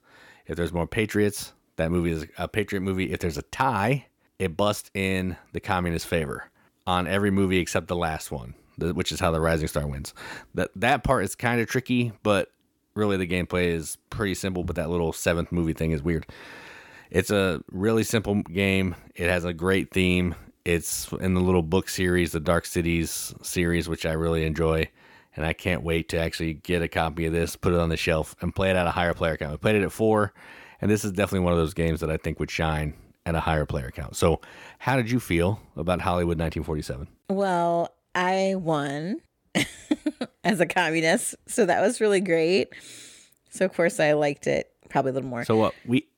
If there's more patriots, that movie is a patriot movie. If there's a tie, it busts in the communist favor on every movie except the last one, which is how the rising star wins. That, that part is kind of tricky, but really the gameplay is pretty simple but that little seventh movie thing is weird. It's a really simple game. It has a great theme. It's in the little book series, the Dark Cities series which I really enjoy and I can't wait to actually get a copy of this, put it on the shelf and play it at a higher player count. I played it at 4 and this is definitely one of those games that I think would shine at a higher player count. So, how did you feel about Hollywood 1947? Well, I won. as a communist. So that was really great. So of course I liked it, probably a little more. So what, uh, we